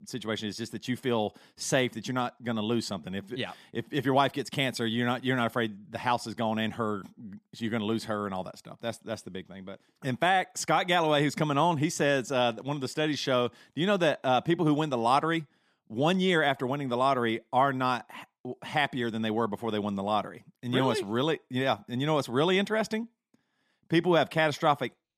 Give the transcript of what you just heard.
situations is just that you feel safe that you're not going to lose something. If, yeah. if, if your wife gets cancer, you're not, you're not afraid the house is going in her you're going to lose her and all that stuff that's, that's the big thing. But in fact, Scott Galloway who's coming on, he says uh, that one of the studies show, do you know that uh, people who win the lottery? 1 year after winning the lottery are not happier than they were before they won the lottery. And you really? know what's really yeah, and you know what's really interesting? People who have catastrophic